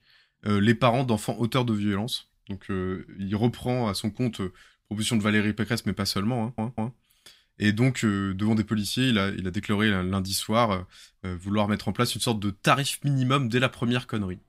les parents d'enfants auteurs de violences. Donc euh, il reprend à son compte. Euh, Proposition de Valérie Pécresse, mais pas seulement. Hein. Et donc euh, devant des policiers, il a, il a déclaré lundi soir euh, vouloir mettre en place une sorte de tarif minimum dès la première connerie.